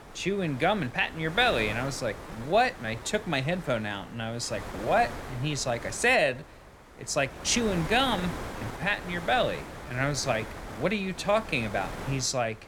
chewing gum and patting your belly. And I was like, What? And I took my headphone out and I was like, What? And he's like, I said, It's like chewing gum and patting your belly. And I was like, What are you talking about? And he's like,